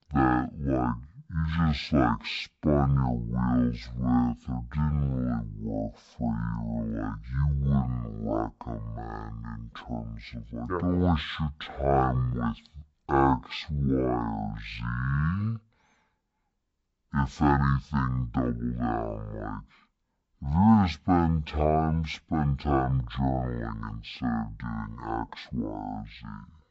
that like you just like spun your wheels with or didn't really work for you or like you wouldn't recommend in terms of like yeah. don't waste your time with X Y or Z. If anything, double down. Like if you're gonna spend time, spend time journaling instead of doing X Y or Z.